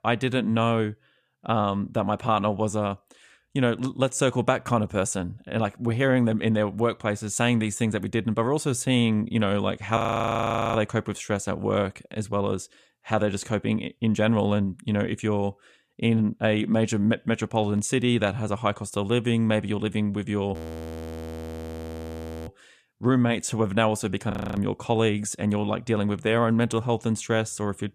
I didn't know um, that my partner was a you know, let's circle back, kind of person, and like we're hearing them in their workplaces saying these things that we didn't. But we're also seeing, you know, like how they cope with stress at work, as well as how they're just coping in general. And you know, if you're in a major metropolitan city that has a high cost of living, maybe you're living with your roommates who have now also become your colleagues, and you're like dealing with their own mental health and stress. Or if you're